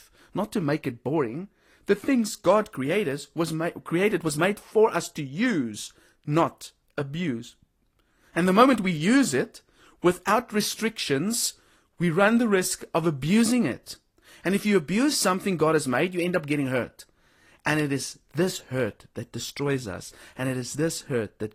not to make it boring. The things God created was made for us to use, not abuse. And the moment we use it without restrictions, we run the risk of abusing it. And if you abuse something God has made, you end up getting hurt. And it is this hurt that destroys us. And it is this hurt that